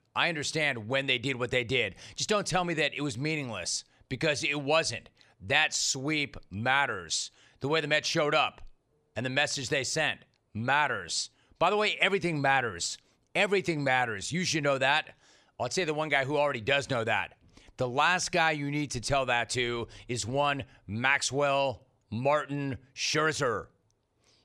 I understand when they did what they did. Just don't tell me that it was meaningless because it wasn't. That sweep matters. The way the Mets showed up and the message they sent matters. By the way, everything matters. Everything matters. You should know that. I'll say the one guy who already does know that. The last guy you need to tell that to is one Maxwell Martin Scherzer.